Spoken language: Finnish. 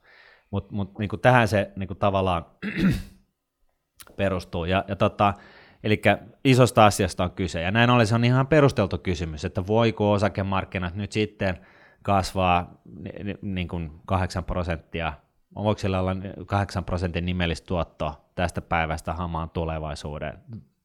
Mutta mut, niin tähän se niin kuin tavallaan perustuu. Ja, ja tota, Eli isosta asiasta on kyse. Ja näin ollen se on ihan perusteltu kysymys, että voiko osakemarkkinat nyt sitten kasvaa niin, niin kuin 8 prosenttia, onko sillä olla 8 prosentin nimellistä tästä päivästä hamaan tulevaisuuteen.